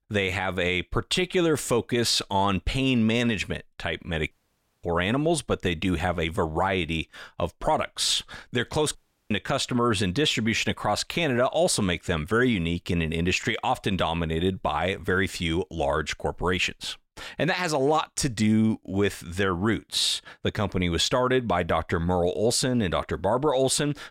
They have a particular focus on pain management type medication for animals, but they do have a variety of products. Their close connection to customers and distribution across Canada also make them very unique in an industry often dominated by very few large corporations. And that has a lot to do with their roots. The company was started by Dr. Merle Olson and Dr. Barbara Olson,